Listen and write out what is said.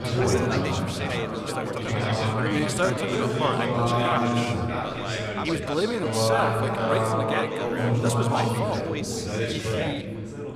tone in that conversation when he started talking about it, when he started talking about her in this crash, he was blaming himself. Like right from the get go, this was my fault. He, yeah.